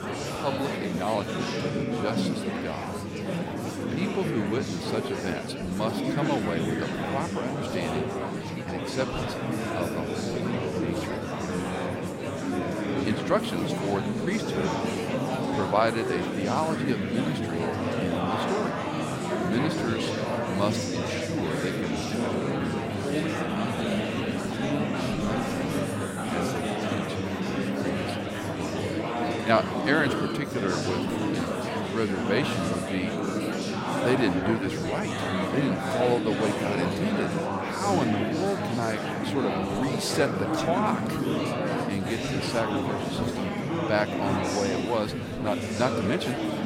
Public acknowledgement to the justice of God. People who witness such events must come away with a proper understanding and acceptance of the holy nature of God. Instructions for the priesthood provided a theology of ministry in the story. Ministers must ensure they can distinguish between the holy and unholy, the clean and the unclean, as they teach. The decrees of the Lord now Aaron's particular with you know his reservation would be they didn't do this right, they mm-hmm. didn't follow the way God intended. How in the world can I sort of reset the clock and get this sacrificial system back on the way it was not not to mention